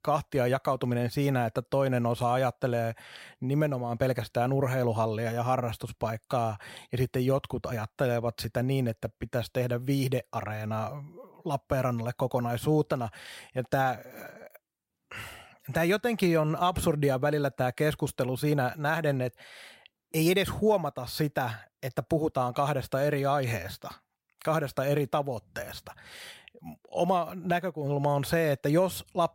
kahtia jakautuminen siinä, että toinen osa ajattelee nimenomaan pelkästään urheiluhallia ja harrastuspaikkaa, ja sitten jotkut ajattelevat sitä niin, että pitäisi tehdä viihdeareena Lappeenrannalle kokonaisuutena. Ja tämä, tämä jotenkin on absurdia välillä tämä keskustelu siinä nähden, että ei edes huomata sitä, että puhutaan kahdesta eri aiheesta, kahdesta eri tavoitteesta. Oma näkökulma on se, että jos